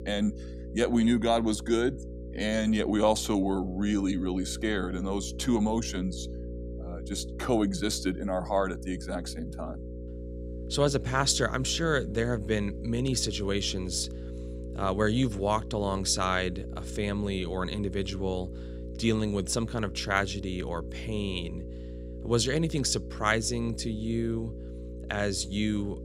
and yet we knew God was good. And yet, we also were really, really scared. And those two emotions uh, just coexisted in our heart at the exact same time. So, as a pastor, I'm sure there have been many situations uh, where you've walked alongside a family or an individual dealing with some kind of tragedy or pain. Was there anything surprising to you as you